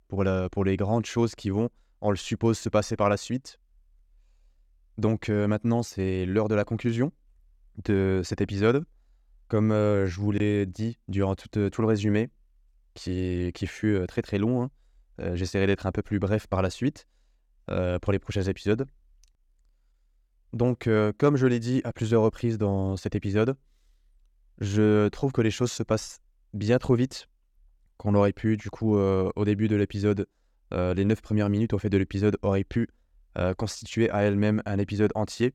Pour, la, pour les grandes choses qui vont, on le suppose, se passer par la suite. Donc euh, maintenant, c'est l'heure de la conclusion de cet épisode. Comme euh, je vous l'ai dit durant tout, euh, tout le résumé, qui, qui fut euh, très très long, hein. euh, j'essaierai d'être un peu plus bref par la suite, euh, pour les prochains épisodes. Donc, euh, comme je l'ai dit à plusieurs reprises dans cet épisode, je trouve que les choses se passent bien trop vite. On aurait pu, du coup, euh, au début de l'épisode, euh, les 9 premières minutes au fait de l'épisode, auraient pu euh, constituer à elles-mêmes un épisode entier.